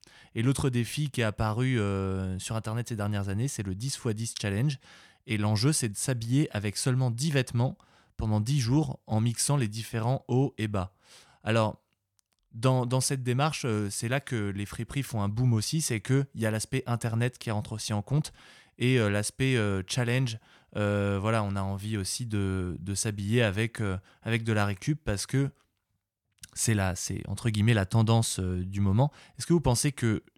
Et l'autre défi qui est apparu euh, sur internet ces dernières années, c'est le 10x10 challenge. Et l'enjeu, c'est de s'habiller avec seulement 10 vêtements pendant 10 jours en mixant les différents hauts et bas. Alors, dans, dans cette démarche, c'est là que les friperies font un boom aussi. C'est qu'il y a l'aspect internet qui rentre aussi en compte et euh, l'aspect euh, challenge. Euh, voilà, on a envie aussi de, de s'habiller avec, euh, avec de la récup parce que. C'est, la, c'est entre guillemets la tendance euh, du moment. Est-ce que vous pensez que